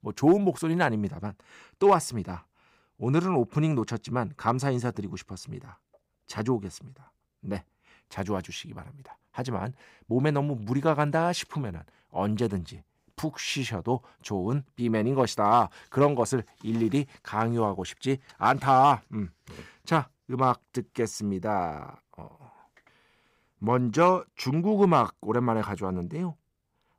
뭐 좋은 목소리는 아닙니다만 또 왔습니다. 오늘은 오프닝 놓쳤지만 감사 인사 드리고 싶었습니다. 자주 오겠습니다. 네 자주 와주시기 바랍니다. 하지만 몸에 너무 무리가 간다 싶으면 언제든지. 푹 쉬셔도 좋은 비맨인 것이다. 그런 것을 일일이 강요하고 싶지 않다. 음, 자, 음악 듣겠습니다. 어, 먼저 중국 음악 오랜만에 가져왔는데요.